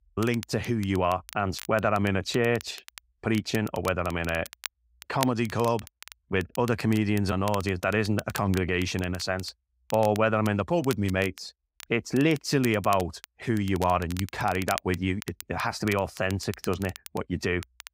linked to who you are. And whether I'm in a church preaching or whether I'm in a, comedy club with other comedians and audience that isn't a congregation in a sense or whether i'm in the pub with me mates it's literally about who you are and you carry that with you it has to be authentic doesn't it what you do